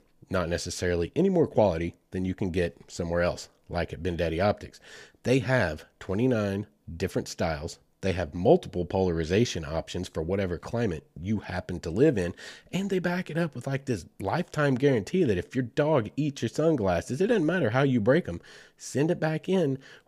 not necessarily any more quality than you can get somewhere else. Like at Bendaddy Optics, they have 29 different styles. They have multiple polarization options for whatever climate you happen to live in, and they back it up with like this lifetime guarantee that if your dog eats your sunglasses, it doesn't matter how you break them, send it back in